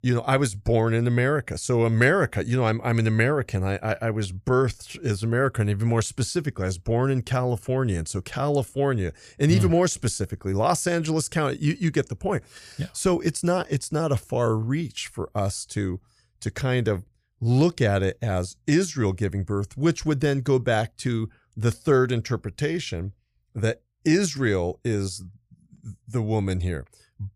you know I was born in America. So America, you know, I'm I'm an American. I I, I was birthed as American, and even more specifically, I was born in California. And so California, and mm-hmm. even more specifically, Los Angeles County. You you get the point. Yeah. So it's not it's not a far reach for us to to kind of look at it as Israel giving birth, which would then go back to the third interpretation that israel is the woman here